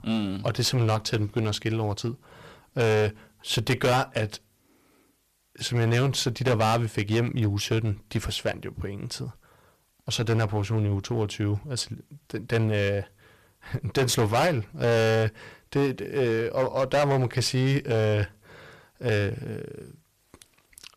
mm. Og det er simpelthen nok til at den begynder at skille over tid Øh, så det gør at som jeg nævnte så de der varer vi fik hjem i uge 17 de forsvandt jo på ingen tid og så den her produktion i uge 22 altså den den, øh, den slog fejl øh, det, det, øh, og, og der hvor man kan sige